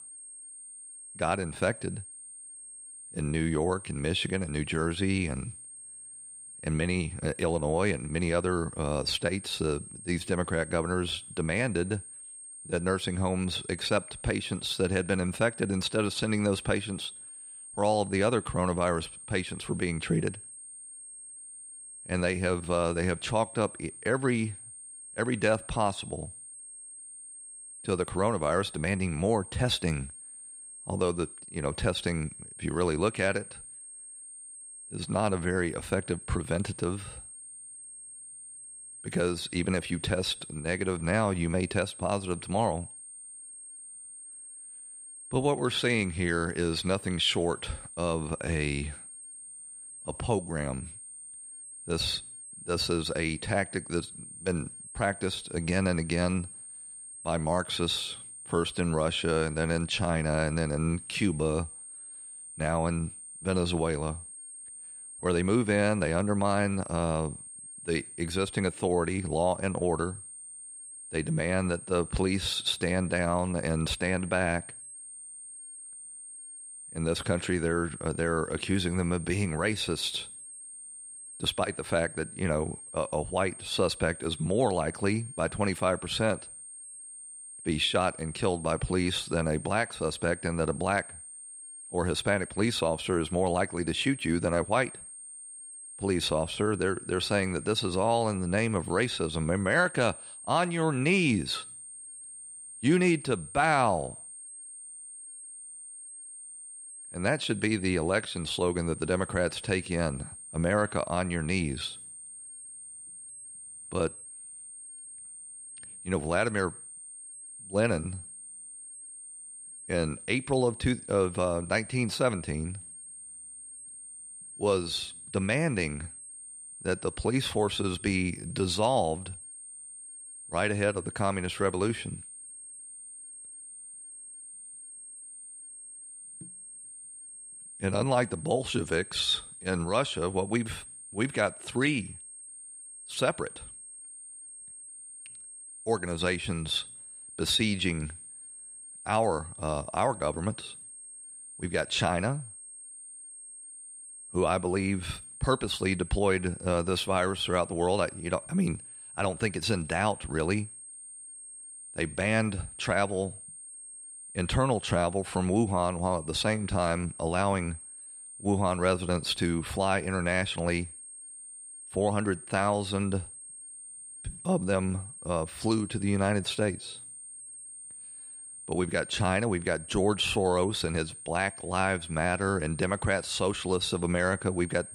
Got infected. In New York, and Michigan, and New Jersey, and and many uh, Illinois, and many other uh, states, uh, these Democrat governors demanded that nursing homes accept patients that had been infected instead of sending those patients, where all of the other coronavirus patients were being treated. And they have uh, they have chalked up every every death possible to the coronavirus demanding more testing, although the you know, testing, if you really look at it, is not a very effective preventative, because even if you test negative now, you may test positive tomorrow. but what we're seeing here is nothing short of a, a program. This, this is a tactic that's been practiced again and again. By Marxists, first in Russia and then in China and then in Cuba, now in Venezuela, where they move in, they undermine uh, the existing authority, law and order. They demand that the police stand down and stand back. In this country, they're uh, they're accusing them of being racist, despite the fact that you know a, a white suspect is more likely by twenty five percent be shot and killed by police than a black suspect and that a black or hispanic police officer is more likely to shoot you than a white police officer they're they're saying that this is all in the name of racism america on your knees you need to bow and that should be the election slogan that the democrats take in america on your knees but you know vladimir Lenin, in April of two of uh, nineteen seventeen, was demanding that the police forces be dissolved right ahead of the communist revolution. And unlike the Bolsheviks in Russia, what well, we've we've got three separate organizations besieging our uh, our governments we've got china who i believe purposely deployed uh, this virus throughout the world I, you know, i mean i don't think it's in doubt really they banned travel internal travel from wuhan while at the same time allowing wuhan residents to fly internationally 400,000 of them uh, flew to the united states but we've got China. We've got George Soros and his Black Lives Matter and Democrat socialists of America. We've got